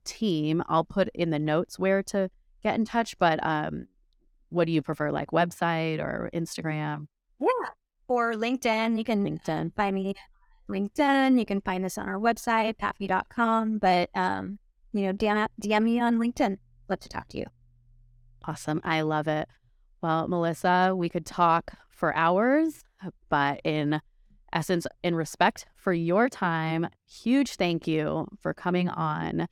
team, I'll put in the notes where to get in touch. But um, what do you prefer, like website or Instagram? Yeah. Or LinkedIn, you can LinkedIn. find me LinkedIn. You can find this on our website, patfy.com. But um, you know, DM, DM me on LinkedIn. Love to talk to you. Awesome, I love it. Well, Melissa, we could talk for hours, but in essence, in respect for your time, huge thank you for coming on